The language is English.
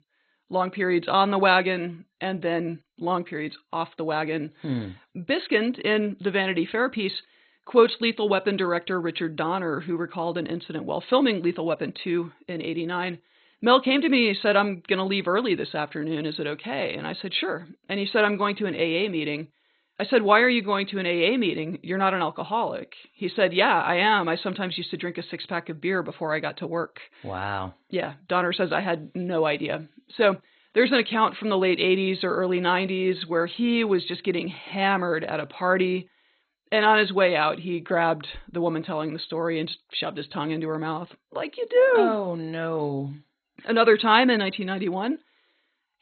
long periods on the wagon and then long periods off the wagon. Hmm. Biskind, in the Vanity Fair piece, quotes Lethal Weapon director Richard Donner, who recalled an incident while filming Lethal Weapon 2 in 89. Mel came to me and he said, "I'm going to leave early this afternoon. Is it okay?" And I said, "Sure." And he said, "I'm going to an AA meeting." I said, "Why are you going to an AA meeting? You're not an alcoholic." He said, "Yeah, I am. I sometimes used to drink a six pack of beer before I got to work." Wow. Yeah, Donner says I had no idea. So there's an account from the late '80s or early '90s where he was just getting hammered at a party, and on his way out, he grabbed the woman telling the story and just shoved his tongue into her mouth, like you do. Oh no. Another time in nineteen ninety